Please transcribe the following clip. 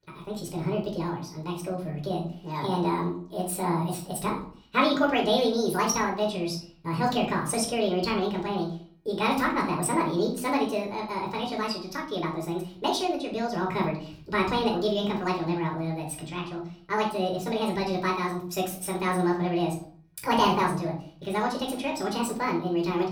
I think she spent one hundred and fifty dollars on back to school for her kid. Yeah. and um, it's uh, it's it's tough how do you incorporate daily needs lifestyle adventures uh, healthcare costs social security and retirement income planning you got to talk about that with somebody you need somebody to uh, uh, a financial advisor to talk to you about those things make sure that your bills are all covered by a plan that will give you income for life you'll never outlive that's contractual i like to if somebody has a budget of five thousand six 000, seven thousand a month whatever it is i like to add a thousand to it because I want you to take some trips. I want you to have some fun in retirement.